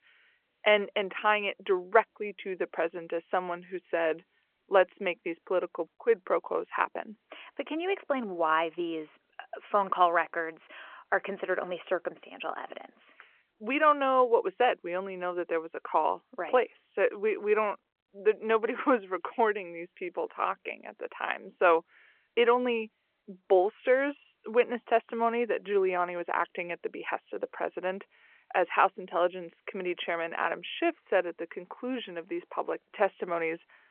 and and tying it directly to the president as someone who said Let's make these political quid pro quos happen. But can you explain why these phone call records are considered only circumstantial evidence? We don't know what was said. We only know that there was a call right. place. So we we don't. The, nobody was recording these people talking at the time. So it only bolsters witness testimony that Giuliani was acting at the behest of the president, as House Intelligence Committee Chairman Adam Schiff said at the conclusion of these public testimonies.